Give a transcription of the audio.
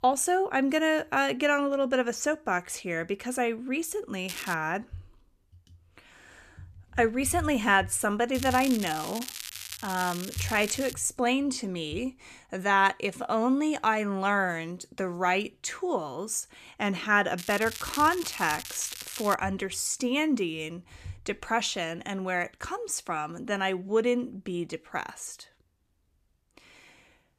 also i'm gonna uh, get on a little bit of a soapbox here because i recently had i recently had somebody that i know um, try to explain to me that if only I learned the right tools and had a better context for understanding depression and where it comes from, then I wouldn't be depressed.